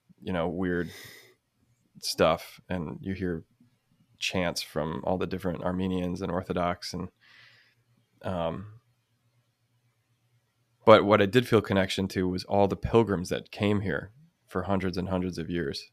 you know weird stuff, and you hear chants from all the different Armenians and Orthodox and um. But what I did feel connection to was all the pilgrims that came here. For hundreds and hundreds of years,